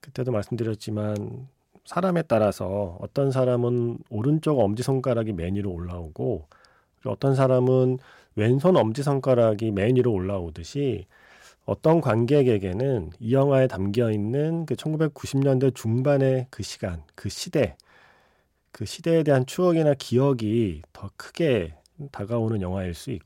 그때도 말씀드렸지만, 사람에 따라서 어떤 사람은 오른쪽 엄지손가락이 맨 위로 올라오고, 그리고 어떤 사람은 왼손 엄지손가락이 맨 위로 올라오듯이, 어떤 관객에게는 이 영화에 담겨 있는 그 1990년대 중반의 그 시간, 그 시대, 그 시대에 대한 추억이나 기억이 더 크게 다가오는 영화일 수